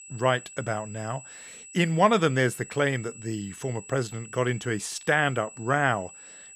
right about now. In one of them, there's the claim that the former president got into a stand up row